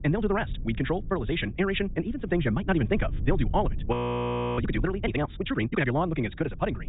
and they'll do the rest: weed control, fertilization, aeration, and even some things you might not even think of. They'll do all of it, while well, you can do literally anything else. With True Green, you can have your lawn looking as good as a putting